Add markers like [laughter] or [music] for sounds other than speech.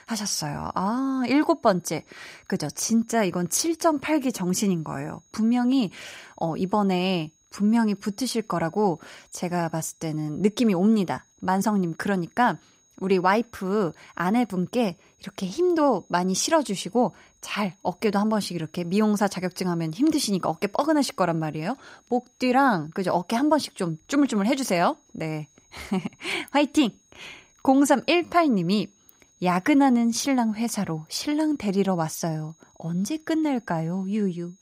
하셨어요. 아, 일곱 번째. 그죠? 진짜 이건 7.8기 정신인 거예요. 분명히, 어, 이번에 분명히 붙으실 거라고 제가 봤을 때는 느낌이 옵니다. 만성님, 그러니까. 우리 와이프, 아내분께 이렇게 힘도 많이 실어 주시고 잘 어깨도 한 번씩 이렇게 미용사 자격증하면 힘드시니까 어깨 뻐근하실 거란 말이에요. 목뒤랑 그죠 어깨 한 번씩 좀 쭈물쭈물 해 주세요. 네. [laughs] 화이팅0318 님이 야근하는 신랑 회사로 신랑 데리러 왔어요. 언제 끝날까요? 유유.